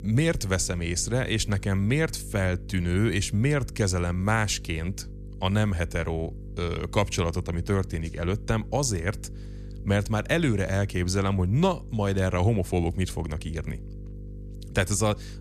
miért veszem észre, és nekem miért feltűnő, és miért kezelem másként a nem hetero kapcsolatot, ami történik előttem, azért, mert már előre elképzelem, hogy na majd erre a homofóbok mit fognak írni. Tehát ez a,